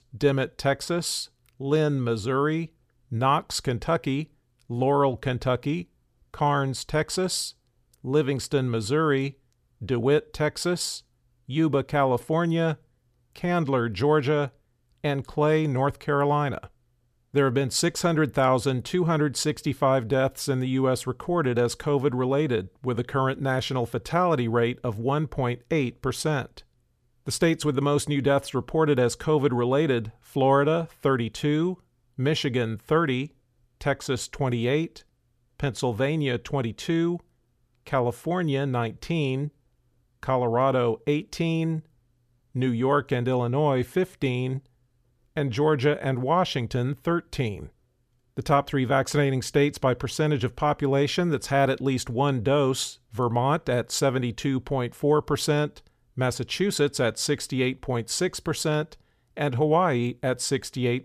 Demet, Texas, Lynn, Missouri, Knox, Kentucky, Laurel, Kentucky, Carnes, Texas, Livingston, Missouri, DeWitt, Texas, Yuba, California, Candler, Georgia, and Clay, North Carolina. There have been 600,265 deaths in the U.S. recorded as COVID related, with a current national fatality rate of 1.8%. The states with the most new deaths reported as COVID related Florida, 32, Michigan, 30, Texas, 28, Pennsylvania, 22, California 19, Colorado 18, New York and Illinois 15, and Georgia and Washington 13. The top 3 vaccinating states by percentage of population that's had at least one dose, Vermont at 72.4%, Massachusetts at 68.6%, and Hawaii at 68.4%.